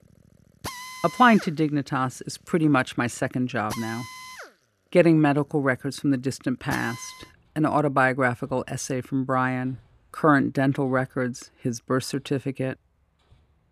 Applying to Dignitas is pretty much my second job now. Getting medical records from the distant past, an autobiographical essay from Brian, current dental records his birth certificate